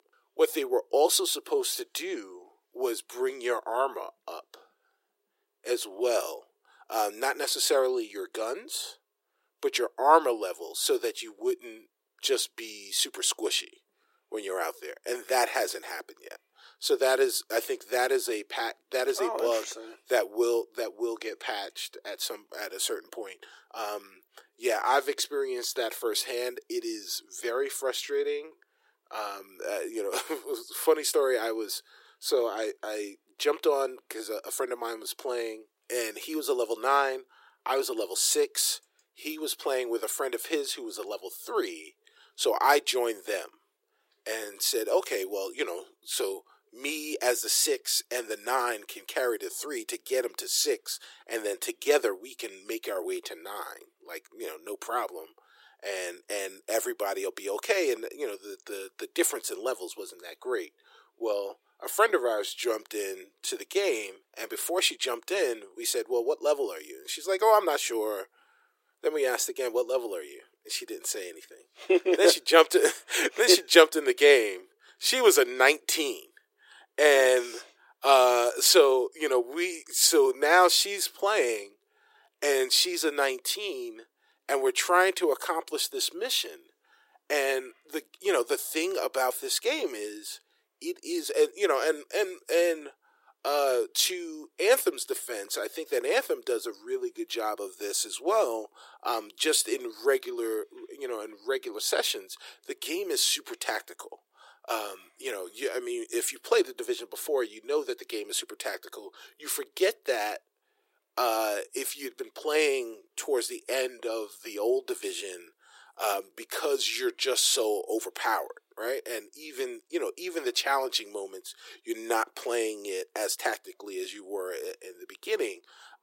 What they were also supposed to do was bring your armor up as well. Um, not necessarily your guns, but your armor level so that you wouldn't just be super squishy when you're out there. And that hasn't happened yet. So that is I think that is a pa- that is a oh, bug that will that will get patched at some at a certain point. Um yeah, I've experienced that firsthand. It is very frustrating. Um uh, you know, funny story, I was so I, I jumped on because a, a friend of mine was playing and he was a level 9 i was a level 6 he was playing with a friend of his who was a level 3 so i joined them and said okay well you know so me as the 6 and the 9 can carry to 3 to get him to 6 and then together we can make our way to 9 like you know no problem and and everybody'll be okay and you know the, the the difference in levels wasn't that great well a friend of ours jumped in to the game, and before she jumped in, we said, "Well, what level are you?" And she's like, "Oh, I'm not sure." Then we asked again, "What level are you?" And she didn't say anything. then she jumped. In, then she jumped in the game. She was a 19, and uh, so you know, we so now she's playing, and she's a 19, and we're trying to accomplish this mission. And the you know the thing about this game is it is and you know and and and uh to anthem's defense i think that anthem does a really good job of this as well um just in regular you know in regular sessions the game is super tactical um you know you, i mean if you played the division before you know that the game is super tactical you forget that uh if you'd been playing towards the end of the old division um because you're just so overpowered right and even you know even the challenging moments you're not playing it as tactically as you were in the beginning